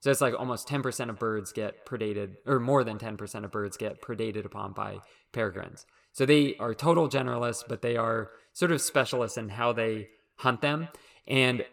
so it's like almost 10% of birds get predated or more than 10% of birds get predated upon by peregrines so they are total generalists but they are sort of specialists in how they hunt them and